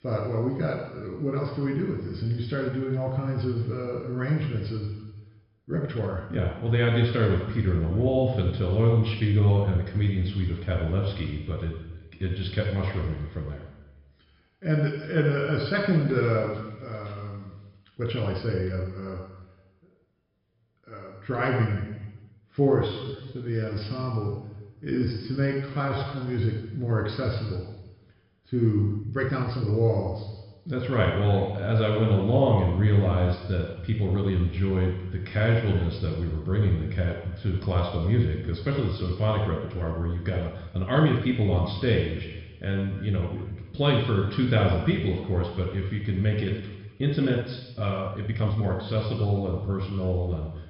well, we got. Uh, what else can we do with this? And you started doing all kinds of uh, arrangements of repertoire. Yeah. Well, the idea started with Peter and the Wolf, until Loyland Spiegel and the Comedian Suite of Kabalevsky. But it, it just kept mushrooming from there. And and a, a second, uh, um, what shall I say, a, a, a driving force to the ensemble is to make classical music more accessible. To break down some of the walls. That's right. Well, as I went along and realized that people really enjoyed the casualness that we were bringing to, ca- to classical music, especially the symphonic repertoire, where you've got a, an army of people on stage and, you know, playing for 2,000 people, of course, but if you can make it intimate, uh, it becomes more accessible and personal, and